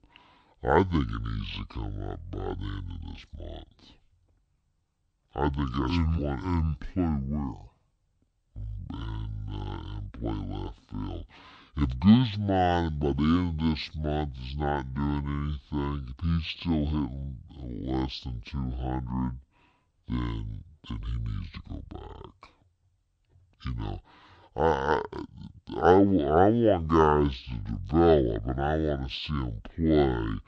I think he needs to come up by the end of this month. I think that's and, plenty. and play where and uh, and play left field. If Guzman by the end of this month is not doing anything, if he's still hitting less than two hundred, then then he needs to go back. You know, I, I, I, I want guys to develop and I want to see them play.